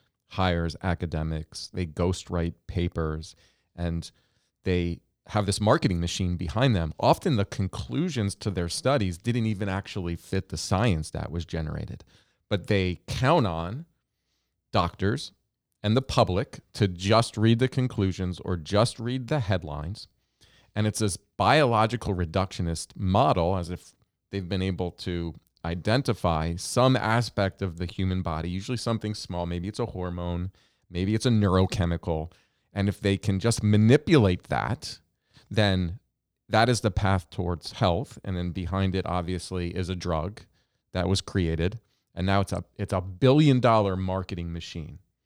hires academics they ghostwrite papers and they have this marketing machine behind them often the conclusions to their studies didn't even actually fit the science that was generated but they count on doctors and the public to just read the conclusions or just read the headlines and it's this biological reductionist model as if they've been able to identify some aspect of the human body, usually something small, maybe it's a hormone, maybe it's a neurochemical. And if they can just manipulate that, then that is the path towards health. And then behind it, obviously, is a drug that was created. And now it's a it's a billion dollar marketing machine